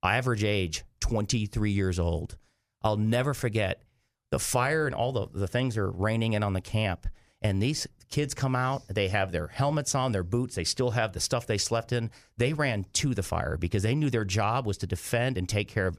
Average age, 23 years old. I'll never forget the fire and all the, the things are raining in on the camp. And these kids come out, they have their helmets on, their boots, they still have the stuff they slept in. They ran to the fire because they knew their job was to defend and take care of